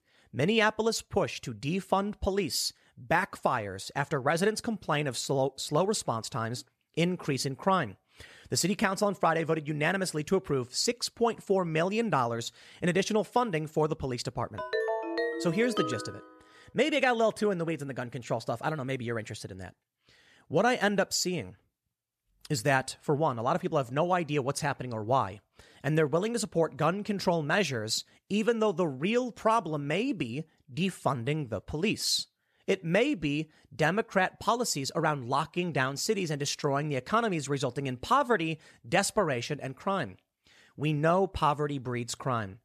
Minneapolis push to defund police backfires after residents complain of slow, slow response times increase in crime. The city council on Friday voted unanimously to approve $6.4 million in additional funding for the police department. So here's the gist of it. Maybe I got a little too in the weeds in the gun control stuff. I don't know. Maybe you're interested in that. What I end up seeing is that, for one, a lot of people have no idea what's happening or why. And they're willing to support gun control measures, even though the real problem may be defunding the police. It may be Democrat policies around locking down cities and destroying the economies, resulting in poverty, desperation, and crime. We know poverty breeds crime.